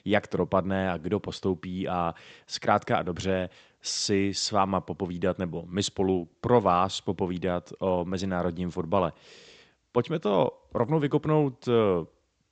jak to dopadne a kdo postoupí a zkrátka a dobře, si s váma popovídat, nebo my spolu pro vás popovídat o mezinárodním fotbale. Pojďme to rovnou vykopnout